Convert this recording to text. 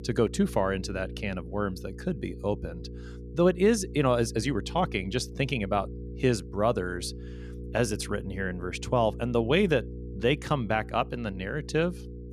to go too far into that can of worms that could be opened. Though it is, you know, as, as you were talking, just thinking about his brothers, as it's written here in verse twelve, and the way that they come back up in the narrative